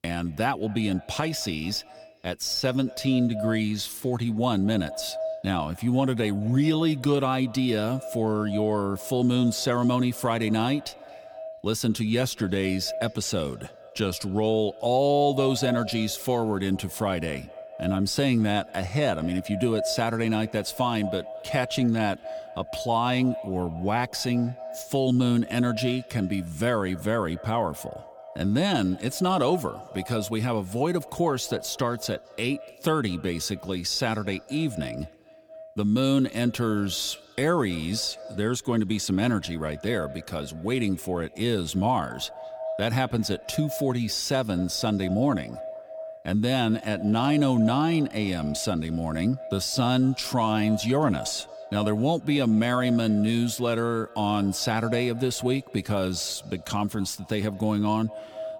And that will be in Pisces at 17 degrees 41 minutes. Now, if you wanted a really good idea for your full moon ceremony Friday night, listen to yesterday's episode. Just roll all those energies forward into Friday. And I'm saying that ahead. I mean, if you do it Saturday night, that's fine, but catching that applying or waxing full moon energy can be very, very powerful and then it's not over because we have a void of course that starts at 8:30 basically Saturday evening the moon enters aries there's going to be some energy right there because waiting for it is mars that happens at 2:47 Sunday morning and then at 9:09 a.m. Sunday morning the sun trines uranus now there won't be a Merriman newsletter on Saturday of this week because big conference that they have going on.